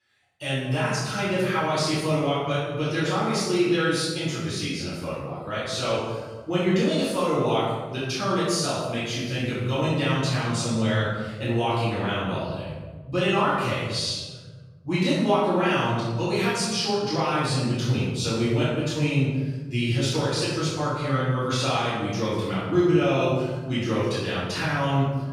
and that's kind of how I see a photo walk, but, but there's obviously there's intricacies in a photo walk, right? So when you're doing a photo walk, the term itself makes you think of going downtown somewhere and walking around all day. But in our case, we did walk around, but we had some short drives in between. So we went between the historic citrus park here in Riverside, We drove to Mount Rubido, we drove to downtown.